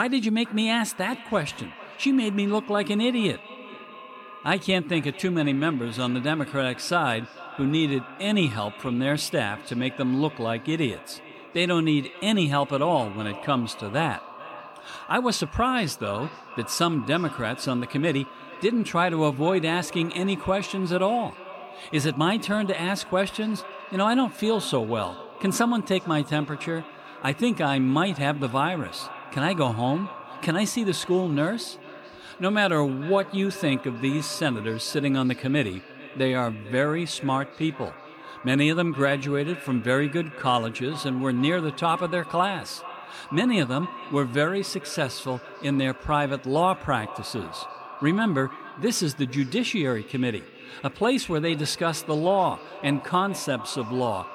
did you make me ask that question? She made me look like an idiot. I can't think of too many members on the Democratic side who needed any help from their staff to make them look like idiots. They don't need any help at all when it comes to that. I was surprised, though, that some Democrats on the committee didn't try to avoid asking any questions at all. Is it my turn to ask questions? You know, I don't feel so well. Can someone take my temperature? I think I might have the virus. Can I go home? Can I see the school nurse? No matter what you think of these senators sitting on the committee, they are very smart people. Many of them graduated from very good colleges and were near the top of their class. Many of them were very successful in their private law practices. Remember, this is the Judiciary Committee, a place where they discuss the law and concepts of law